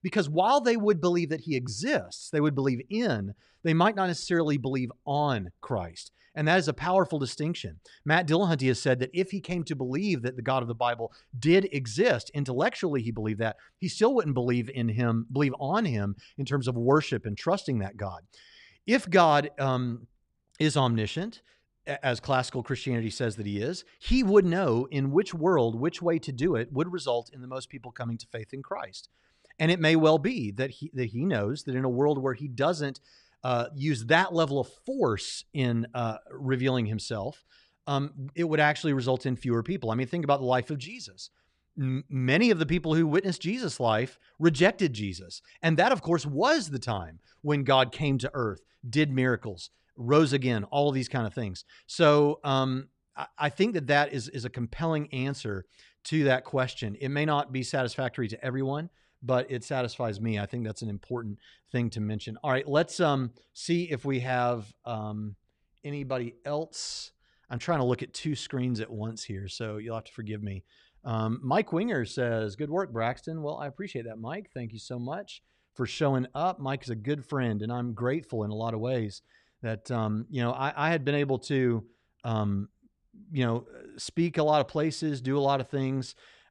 because while they would believe that he exists, they would believe in, they might not necessarily believe on Christ. And that is a powerful distinction. Matt Dillahunty has said that if he came to believe that the God of the Bible did exist, intellectually he believed that, he still wouldn't believe in him, believe on him in terms of worship and trusting that God. If God um, is omniscient, as classical Christianity says that he is, he would know in which world, which way to do it would result in the most people coming to faith in Christ. And it may well be that he that he knows that in a world where he doesn't uh, use that level of force in uh, revealing himself, um, it would actually result in fewer people. I mean, think about the life of Jesus. M- many of the people who witnessed Jesus life rejected Jesus. and that of course, was the time when God came to earth, did miracles. Rose again, all of these kind of things. So um, I, I think that that is is a compelling answer to that question. It may not be satisfactory to everyone, but it satisfies me. I think that's an important thing to mention. All right, let's um, see if we have um, anybody else. I'm trying to look at two screens at once here, so you'll have to forgive me. Um, Mike Winger says, "Good work, Braxton." Well, I appreciate that, Mike. Thank you so much for showing up. Mike is a good friend, and I'm grateful in a lot of ways. That um, you know, I, I had been able to um, you know speak a lot of places, do a lot of things,